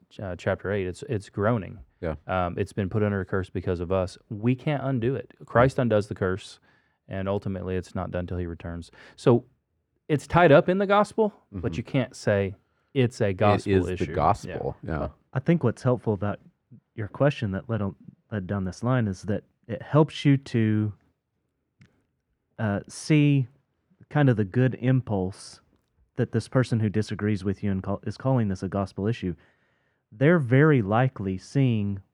uh, chapter eight. It's it's groaning. Yeah. Um, it's been put under a curse because of us. We can't undo it. Christ undoes the curse, and ultimately, it's not done till he returns. So, it's tied up in the gospel. Mm-hmm. But you can't say it's a gospel it is issue. The gospel. Yeah. yeah. I think what's helpful about your question that led led down this line is that it helps you to. Uh, see, kind of the good impulse that this person who disagrees with you and call, is calling this a gospel issue—they're very likely seeing